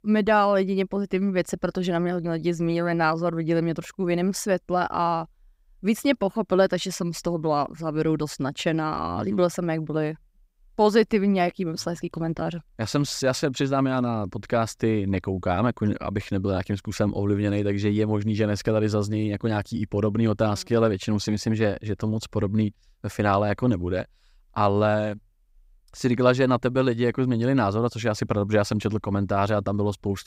mi dal jedině pozitivní věci, protože na mě hodně lidi zmínili názor, viděli mě trošku v jiném světle a víc mě pochopili, takže jsem z toho byla v závěru dost nadšená a líbilo se mi, jak byly pozitivní, jaký byl hezký komentář. Já jsem, já se přiznám, já na podcasty nekoukám, jako, abych nebyl nějakým způsobem ovlivněný, takže je možný, že dneska tady zazní jako nějaký i podobný otázky, hmm. ale většinou si myslím, že, že to moc podobný finále jako nebude, ale si říkala, že na tebe lidi jako změnili názor, a což je asi pravda, já jsem četl komentáře a tam bylo